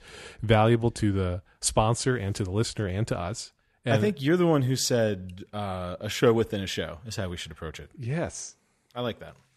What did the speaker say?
valuable to the sponsor and to the listener and to us. And I think you're the one who said uh, a show within a show is how we should approach it. Yes. I like that.